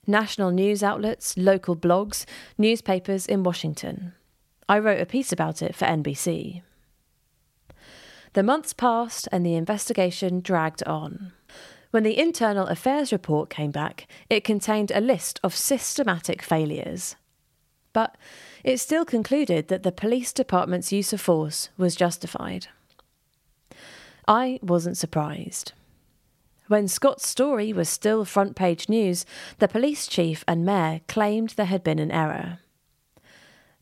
national news outlets, local blogs, newspapers in Washington. I wrote a piece about it for NBC. The months passed and the investigation dragged on. When the internal affairs report came back, it contained a list of systematic failures. But, it still concluded that the police department's use of force was justified. I wasn't surprised. When Scott's story was still front page news, the police chief and mayor claimed there had been an error.